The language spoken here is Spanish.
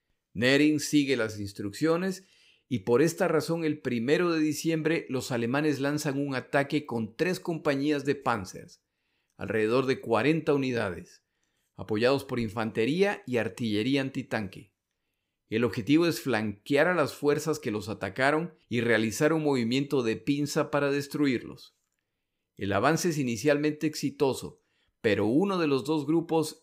Nering sigue las instrucciones y por esta razón el 1 de diciembre los alemanes lanzan un ataque con tres compañías de Panzers, alrededor de 40 unidades, apoyados por infantería y artillería antitanque. El objetivo es flanquear a las fuerzas que los atacaron y realizar un movimiento de pinza para destruirlos. El avance es inicialmente exitoso, pero uno de los dos grupos